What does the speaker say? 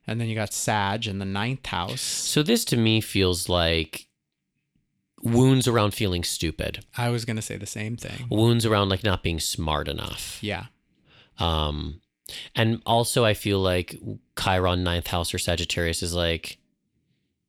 And then you got Sag in the ninth house. So, this to me feels like wounds around feeling stupid. I was going to say the same thing wounds around like not being smart enough. Yeah. Um And also, I feel like Chiron, ninth house, or Sagittarius is like.